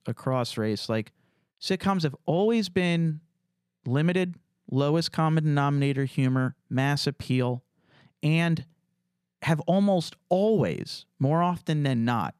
across race, like sitcoms have always been limited, lowest common denominator humor. Mass appeal and have almost always, more often than not,